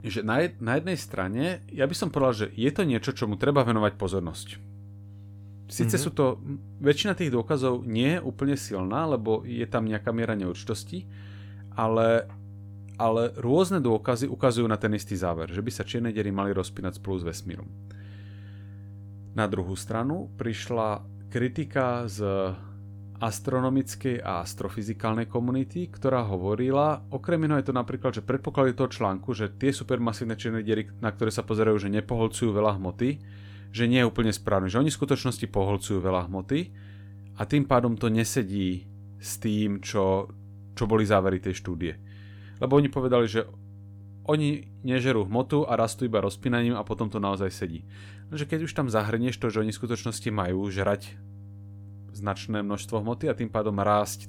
že na, jed na jednej strane, ja by som povedal, že je to niečo, čomu treba venovať pozornosť. Sice mm -hmm. sú to, väčšina tých dôkazov nie je úplne silná, lebo je tam nejaká miera neurčitosti, ale, ale rôzne dôkazy ukazujú na ten istý záver, že by sa čierne diery mali rozpínať spolu s vesmírom. Na druhú stranu prišla kritika z astronomickej a astrofyzikálnej komunity, ktorá hovorila, okrem iného je to napríklad, že predpokladujú toho článku, že tie supermasívne čierne diery, na ktoré sa pozerajú, že nepoholcujú veľa hmoty, že nie je úplne správne. Že oni v skutočnosti poholcujú veľa hmoty a tým pádom to nesedí s tým, čo, čo boli závery tej štúdie. Lebo oni povedali, že oni nežerú hmotu a rastú iba rozpínaním a potom to naozaj sedí. Lebože keď už tam zahrnieš to, že oni v skutočnosti majú žrať značné množstvo hmoty a tým pádom rásť